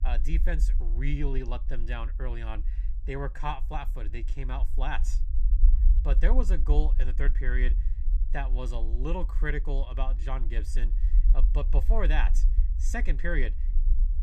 Uh, defense really let them down early on. They were caught flat footed, they came out flat. But there was a goal in the third period that was a little critical about John Gibson. Uh, but before that, second period,